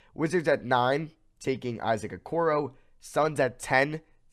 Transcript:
Wizards at nine, taking Isaac Okoro. Suns at ten,